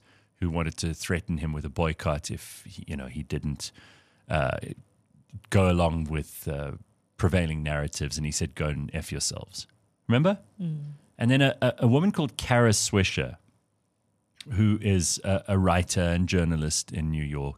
who wanted to threaten him with a boycott if he, you know he didn't uh, go along with uh, prevailing narratives, and he said, "Go and f yourselves." Remember? Mm. And then a, a woman called Kara Swisher, who is a, a writer and journalist in New